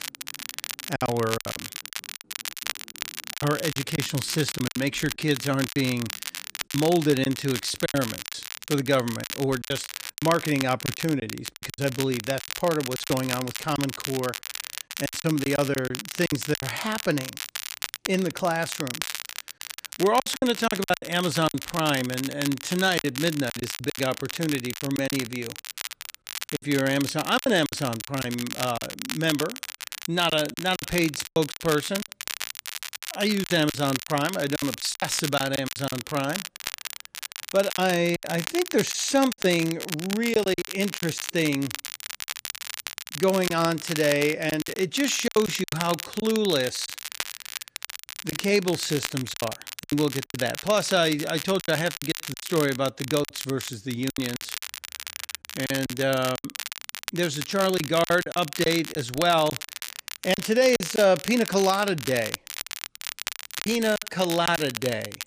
our um, our educational system and make sure kids aren't being molded into experiments for the government or just marketing opportunities because I believe that's part of what's going on with Common Core and some of the other things that are happening in the classrooms. We're also going to talk about Amazon Prime and and tonight at midnight is a big opportunity for many of you. If you're Amazon I'm an Amazon Prime uh, member, not a not a paid spokesperson. I use Amazon Prime. I don't obsess about Amazon Prime. But I, I think there's something really interesting going on today. And it just shows you how clueless the cable systems are. And we'll get to that. Plus, I, I told you I have to get to the story about the goats versus the unions. And um, there's a Charlie Guard update as well. And today is uh, Pina Colada Day. Pina Colada Day.